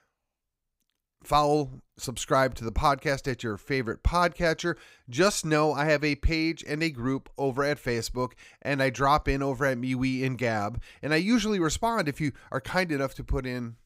follow subscribe to the podcast at your favorite podcatcher just know i have a page and a group over at facebook and i drop in over at miwi in gab and i usually respond if you are kind enough to put in